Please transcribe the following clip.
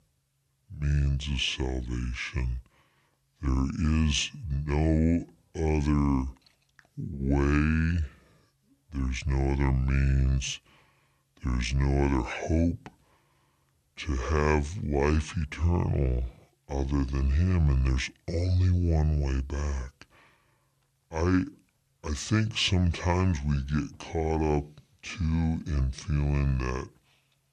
means of salvation. There is no other way, there's no other means, there's no other hope to have life eternal other than him and there's only one way back. I I think sometimes we get caught up too in feeling that